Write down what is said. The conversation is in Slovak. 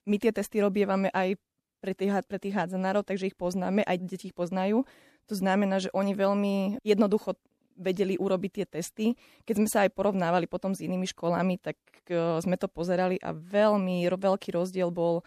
My tie testy robievame aj pre tých, pre tých hádzanárov, takže ich poznáme, aj deti ich poznajú. To znamená, že oni veľmi jednoducho vedeli urobiť tie testy. Keď sme sa aj porovnávali potom s inými školami, tak sme to pozerali a veľmi veľký rozdiel bol